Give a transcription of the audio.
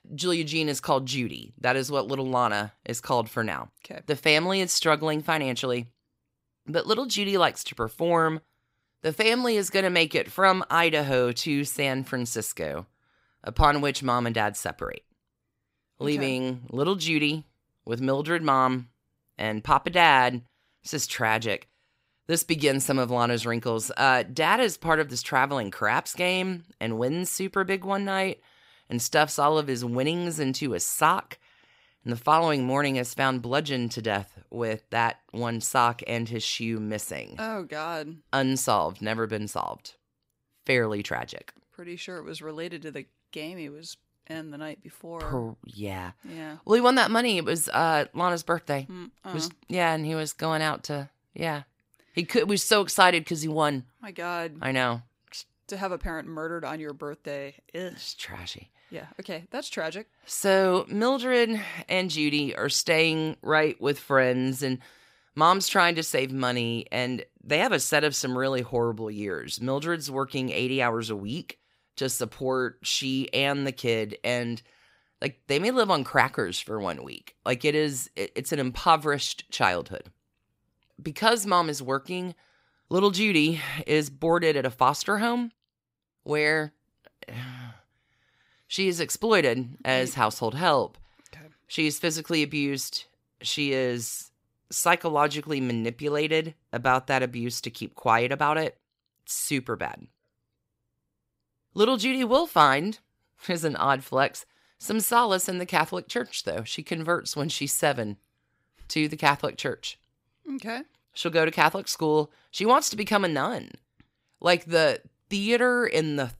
julia jean is called judy that is what little lana is called for now Okay. the family is struggling financially but little judy likes to perform the family is going to make it from idaho to san francisco upon which mom and dad separate leaving okay. little judy with mildred mom and papa dad this is tragic this begins some of lana's wrinkles uh, dad is part of this traveling craps game and wins super big one night and stuffs all of his winnings into a sock and the following morning is found bludgeoned to death with that one sock and his shoe missing oh god unsolved never been solved fairly tragic pretty sure it was related to the Game. He was in the night before. Per, yeah. Yeah. Well, he won that money. It was uh Lana's birthday. Mm, uh-huh. was, yeah, and he was going out to. Yeah. He could. He was so excited because he won. My God. I know. To have a parent murdered on your birthday is trashy. Yeah. Okay. That's tragic. So Mildred and Judy are staying right with friends, and Mom's trying to save money, and they have a set of some really horrible years. Mildred's working eighty hours a week. To support she and the kid. And like they may live on crackers for one week. Like it is, it's an impoverished childhood. Because mom is working, little Judy is boarded at a foster home where she is exploited as household help. Okay. She is physically abused. She is psychologically manipulated about that abuse to keep quiet about it. It's super bad little judy will find is an odd flex some solace in the catholic church though she converts when she's seven to the catholic church okay she'll go to catholic school she wants to become a nun like the theater and the